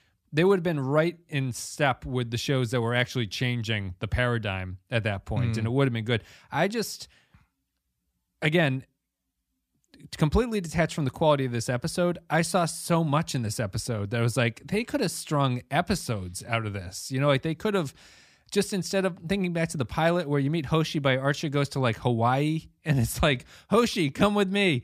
they would have been right in step with the shows that were actually changing the paradigm at that point, mm. and it would have been good. I just again completely detached from the quality of this episode i saw so much in this episode that was like they could have strung episodes out of this you know like they could have just instead of thinking back to the pilot where you meet hoshi by archer goes to like hawaii and it's like hoshi come with me